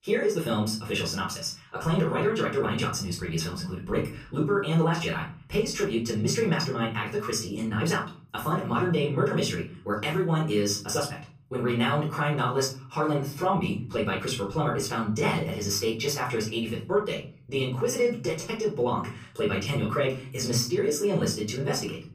here is the film's official synopsis acclaimed writer and director Ryan Johnson whose previous films include Brick Looper and The Last Jedi pays tribute to mystery mastermind Agatha Christie in Knives Out a fun modern day murder mystery where everyone is a suspect. When renowned crime novelist Harlan Thromby, played by Christopher Plummer, is found dead at his estate just after his 85th birthday, the inquisitive Detective Blanc, played by Daniel Craig, is mysteriously enlisted to investigate.